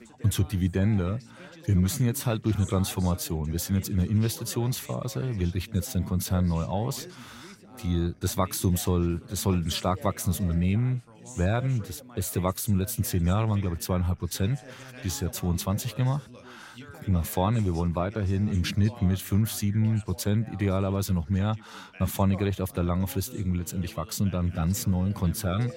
und zur Dividende. Wir müssen jetzt halt durch eine Transformation. Wir sind jetzt in der Investitionsphase, wir richten jetzt den Konzern neu aus. Die, das Wachstum soll, das soll ein stark wachsendes Unternehmen werden das beste Wachstum der letzten zehn Jahre waren glaube ich zweieinhalb Prozent dieses Jahr 22 gemacht wir gucken nach vorne wir wollen weiterhin im Schnitt mit fünf sieben Prozent idealerweise noch mehr nach vorne gerecht auf der langen Frist irgendwie letztendlich wachsen und dann einen ganz neuen Konzern